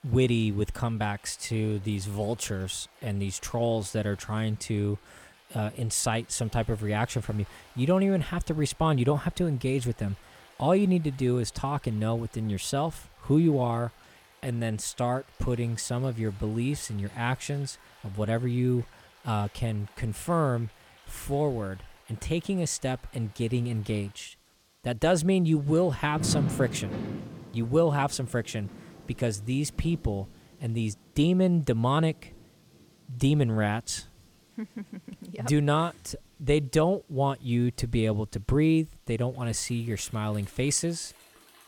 witty with comebacks to these vultures and these trolls that are trying to uh, incite some type of reaction from you. You don't even have to respond. You don't have to engage with them. All you need to do is talk and know within yourself who you are and then start putting some of your beliefs and your actions of whatever you uh, can confirm forward and taking a step and getting engaged. That does mean you will have some friction. You will have some friction because these people and these demon, demonic demon rats. yep. Do not they don't want you to be able to breathe, they don't want to see your smiling faces.